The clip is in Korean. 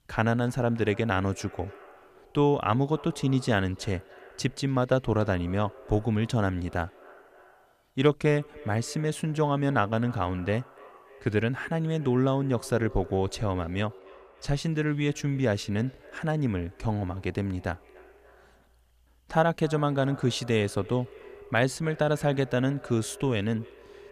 가난한 사람들에게 나눠주고 또 아무것도 지니지 않은 채 집집마다 돌아다니며 복음을 전합니다. 이렇게 말씀에 순종하며 나가는 가운데 그들은 하나님의 놀라운 역사를 보고 체험하며 자신들을 위해 준비하시는 하나님을 경험하게 됩니다. 타락해져만 가는 그 시대에서도 말씀을 따라 살겠다는 그 수도에는